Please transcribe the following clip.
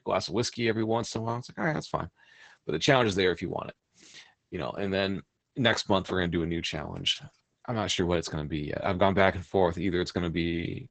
a glass of whiskey every once in a while it's like all right that's fine but the challenge is there if you want it you know and then next month we're going to do a new challenge i'm not sure what it's going to be yet. i've gone back and forth either it's going to be